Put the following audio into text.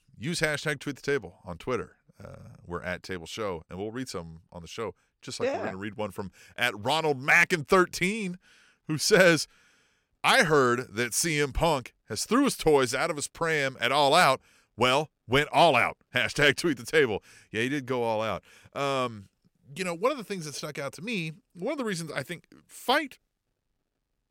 use hashtag tweet the table on Twitter. Uh, we're at table show, and we'll read some on the show, just like yeah. we're going to read one from at Ronald Mackin13 who says, I heard that CM Punk has threw his toys out of his pram at all out. Well, went all out. Hashtag tweet the table. Yeah, he did go all out. Um, you know, one of the things that stuck out to me. One of the reasons I think fight.